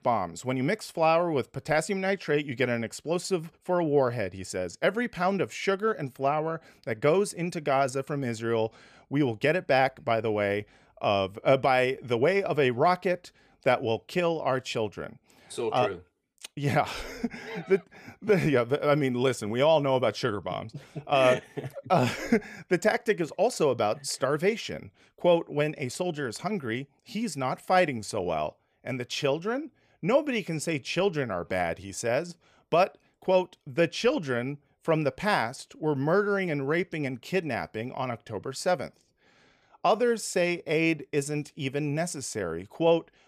bombs. When you mix flour with potassium nitrate, you get an explosive for a warhead, he says. Every pound of sugar and flour that goes into Gaza from Israel, we will get it back by the way of uh, by the way of a rocket that will kill our children. So uh, true. Yeah. The, the, yeah. I mean, listen, we all know about sugar bombs. Uh, uh, the tactic is also about starvation. Quote, when a soldier is hungry, he's not fighting so well. And the children? Nobody can say children are bad, he says. But, quote, the children from the past were murdering and raping and kidnapping on October 7th. Others say aid isn't even necessary. Quote,